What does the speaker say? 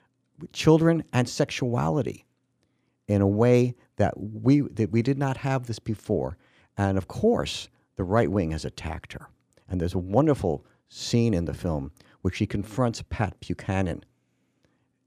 children and sexuality in a way that we, that we did not have this before. And of course, the right wing has attacked her. And there's a wonderful scene in the film where she confronts Pat Buchanan